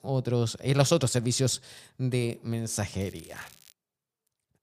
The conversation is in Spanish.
otros, en los otros servicios de mensajería.